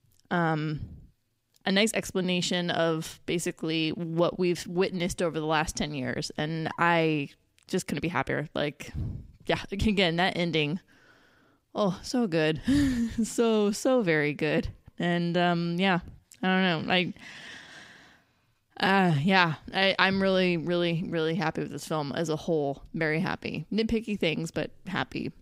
um a nice explanation of basically what we've witnessed over the last 10 years and i just couldn't be happier like yeah again that ending oh so good so so very good and um yeah I don't know. I uh yeah. I, I'm really, really, really happy with this film as a whole. Very happy. Nitpicky things, but happy.